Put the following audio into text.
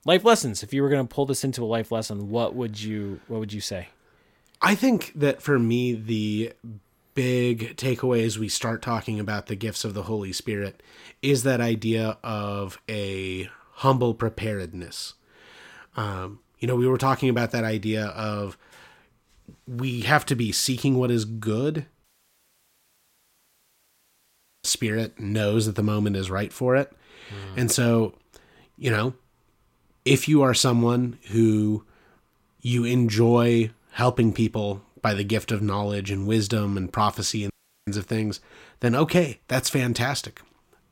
life lessons. If you were gonna pull this into a life lesson, what would you what would you say? I think that for me, the big takeaway as we start talking about the gifts of the Holy Spirit is that idea of a. Humble preparedness. Um, you know, we were talking about that idea of we have to be seeking what is good spirit knows that the moment is right for it. Mm. And so, you know, if you are someone who you enjoy helping people by the gift of knowledge and wisdom and prophecy and kinds of things, then okay, that's fantastic.